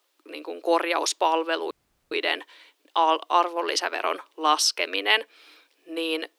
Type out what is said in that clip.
niin kuin, korjauspalveluiden al- arvonlisäveron laskeminen, niin